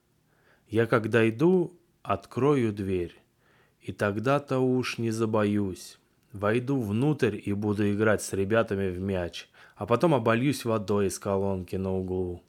Я как дойду, открою дверь, и тогда-то уж не забоюсь. Войду внутрь и буду играть с ребятами в мяч, а потом обольюсь водой из колонки на углу.